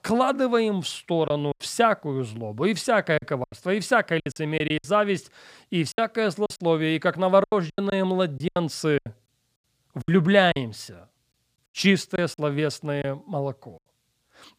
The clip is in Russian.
в сторону всякую злобу и всякое коварство, и всякое лицемерие, и зависть, и всякое злословие, и как новорожденные младенцы влюбляемся в чистое словесное молоко.